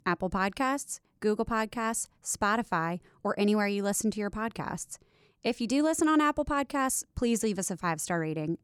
Apple Podcasts, Google Podcasts, Spotify, or anywhere you listen to your podcasts. If you do listen on Apple Podcasts, please leave us a five star rating.